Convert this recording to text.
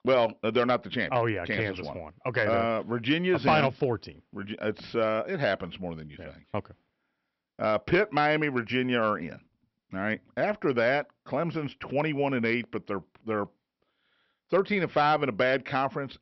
well uh, they're not the champ oh yeah Kansas, Kansas won. Won. okay uh virginia's final in. 14 it's uh it happens more than you yeah. think okay uh pitt miami virginia are in All right. After that, Clemson's twenty one and eight, but they're they're thirteen and five in a bad conference,